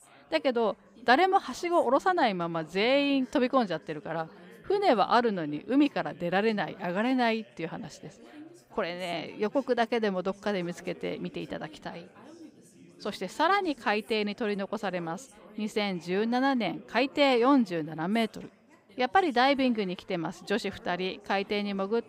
。だけど、誰もはしごを下ろさないまま全員飛び込んじゃってるから、船はあるのに海から出られない、上がれないっていう話です。これね、予告だけでもどっかで見つけてみていただきたい。そして、さらに海底に取り残されます。2017年、海底47メートル。やっぱりダイビングに来てます。女子二人、海底に潜